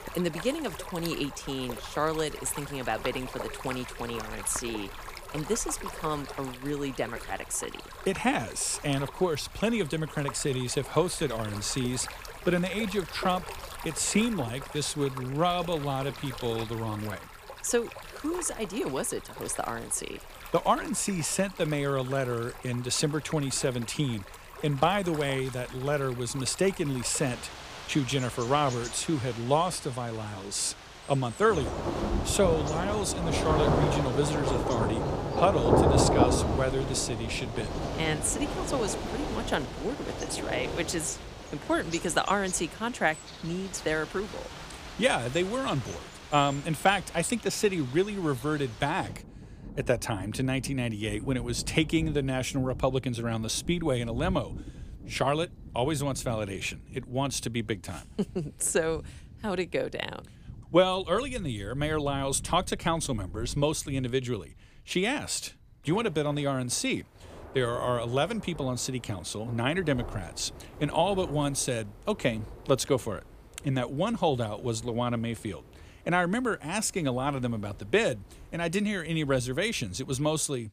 In the beginning of 2018, Charlotte is thinking about bidding for the 2020 RNC, and this has become a really democratic city. It has. And of course, plenty of democratic cities have hosted RNCs. But in the age of Trump, it seemed like this would rub a lot of people the wrong way. So whose idea was it to host the RNC? The RNC sent the mayor a letter in December 2017. And by the way, that letter was mistakenly sent to Jennifer Roberts, who had lost to Vi Lyles a month earlier. So Lyles and the Charlotte Regional Visitors Authority huddled to discuss whether the city should bid. And city council was pretty much on board with this, right? Which is important because the RNC contract needs their approval. Yeah, they were on board. Um, in fact, I think the city really reverted back. At that time to nineteen ninety-eight, when it was taking the National Republicans around the speedway in a lemo. Charlotte always wants validation. It wants to be big time. so how'd it go down? Well, early in the year, Mayor Lyles talked to council members, mostly individually. She asked, Do you want to bet on the RNC? There are eleven people on city council, nine are Democrats, and all but one said, Okay, let's go for it. And that one holdout was Luana Mayfield, and I remember asking a lot of them about the bid, and I didn't hear any reservations. It was mostly